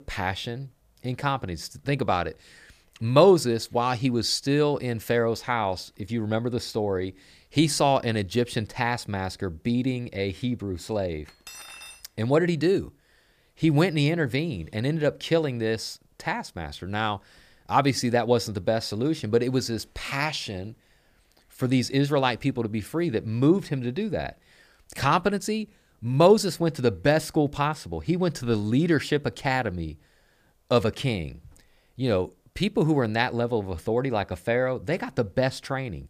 passion and competence. Think about it. Moses, while he was still in Pharaoh's house, if you remember the story, he saw an Egyptian taskmaster beating a Hebrew slave. And what did he do? He went and he intervened and ended up killing this taskmaster. Now, obviously, that wasn't the best solution, but it was his passion for these Israelite people to be free that moved him to do that. Competency Moses went to the best school possible. He went to the leadership academy of a king. You know, people who were in that level of authority, like a Pharaoh, they got the best training.